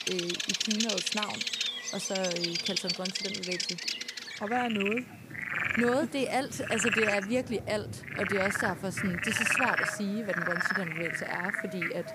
øh, i klimaets navn, og så øh, kalde sig en grøn studentbevægelse. Og hvad er noget? Noget, det er alt, altså det er virkelig alt. Og det er også derfor, sådan, det er så svært at sige, hvad den grønne studentbevægelse er, fordi at